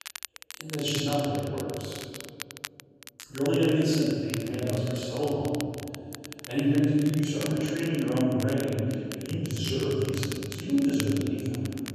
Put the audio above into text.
And that's just not the way it works. You're only going to get sympathy and handouts for so long, and you're going to you start retraining your own brain that you deserve these things. You don't deserve anything.